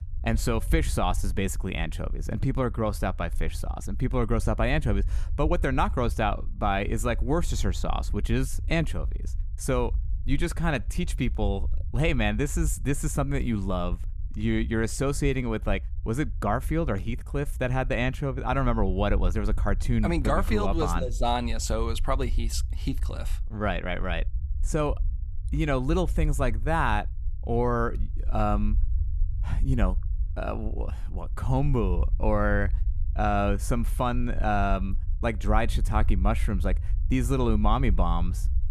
And so fish sauce is basically anchovies. And people are grossed out by fish sauce. And people are grossed out by anchovies. But what they're not grossed out by is like Worcestershire sauce, which is anchovies. So, you just kind of teach people, "Hey man, this is this is something that you love." you're associating it with like was it garfield or heathcliff that had the anchovy i don't remember what it was there was a cartoon i mean garfield was on. lasagna so it was probably heathcliff right right right so you know little things like that or um, you know uh, what kombu or uh, some fun um, like dried shiitake mushrooms like these little umami bombs